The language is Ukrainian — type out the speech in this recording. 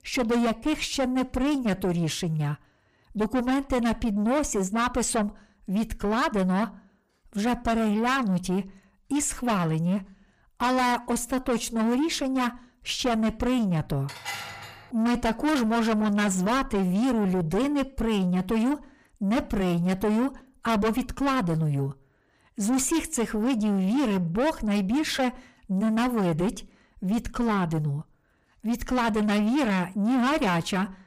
щодо яких ще не прийнято рішення. Документи на підносі з написом відкладено, вже переглянуті і схвалені. Але остаточного рішення ще не прийнято. Ми також можемо назвати віру людини прийнятою, неприйнятою або відкладеною. З усіх цих видів віри Бог найбільше ненавидить відкладену. Відкладена віра ні гаряча,